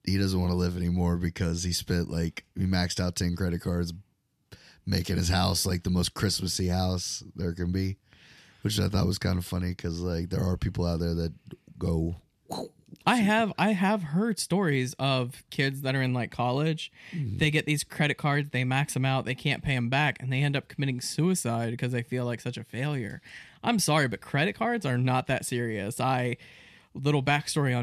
he doesn't want to live anymore because he spent like he maxed out 10 credit cards making his house like the most christmassy house there can be which i thought was kind of funny because like there are people out there that go Super. i have i have heard stories of kids that are in like college mm-hmm. they get these credit cards they max them out they can't pay them back and they end up committing suicide because they feel like such a failure i'm sorry but credit cards are not that serious i little backstory